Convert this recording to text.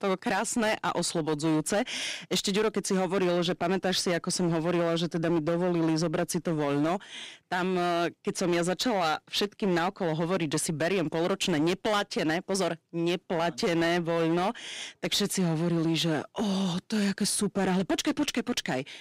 krásne a oslobodzujúce. Ešte, Ďuro, keď si hovoril, že pamätáš si, ako som hovorila, že teda mi dovolili zobrať si to voľno. Tam, keď som ja začala všetkým naokolo hovoriť, že si beriem polročné neplatené, pozor, neplatené voľno, tak všetci hovorili, že oh, to je aké super, ale počkaj, počkaj, počkaj.